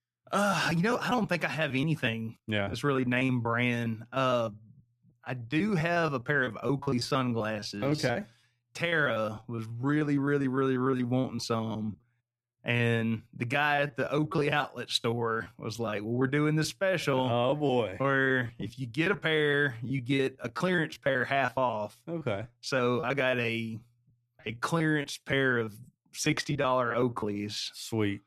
you know, I don't think I have anything yeah. that's really name brand. Uh I do have a pair of Oakley sunglasses. Okay. Tara was really, really, really, really wanting some. And the guy at the Oakley Outlet store was like, Well, we're doing this special. Oh boy. Where if you get a pair, you get a clearance pair half off. Okay. So I got a a clearance pair of $60 Oakleys. Sweet.